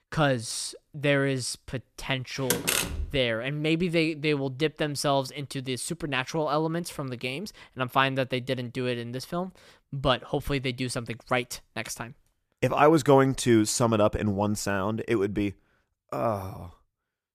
Because there is potential there. And maybe they, they will dip themselves into the supernatural elements from the games. And I'm fine that they didn't do it in this film. But hopefully they do something right next time. If I was going to sum it up in one sound, it would be, oh.